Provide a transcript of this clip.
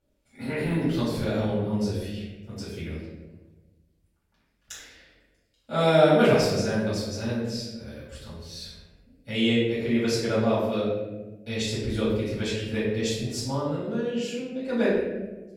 portanto é um, é um desafio é um desafio grande uh, mas vá se fazendo vá se fazendo uh, portanto aí eu queria ver se gravava este episódio que eu estive a escrever este fim de semana mas o meu cabelo